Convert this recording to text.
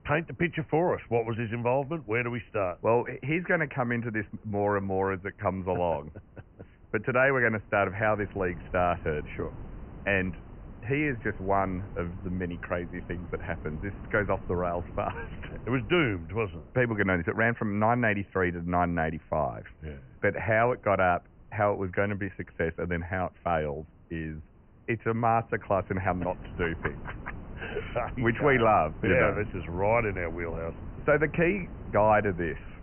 paint the picture for us what was his involvement where do we start well he's going to come into this more and more as it comes along but today we're going to start of how this league started sure and he is just one of the many crazy things that happens this goes off the rails fast it was doomed wasn't it people can know this it ran from 1983 to 1985 yeah. but how it got up how it was going to be a success and then how it fails is it's a masterclass in how not to do things okay. Which we love. Yeah, this is right in our wheelhouse. So the key guy to this,